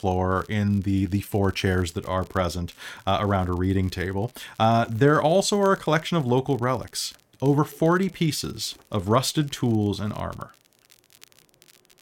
or in the the four chairs that are present uh, around a reading table uh, there also are a collection of local relics over 40 pieces of rusted tools and armor